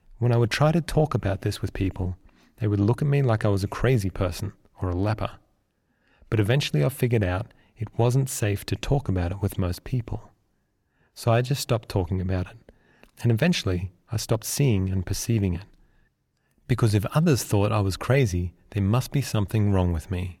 When I would try to talk about this with people, they would look at me like I was a crazy person or a leper. But eventually I figured out it wasn't safe to talk about it with most people. So I just stopped talking about it. And eventually, I stopped seeing and perceiving it. Because if others thought I was crazy, there must be something wrong with me.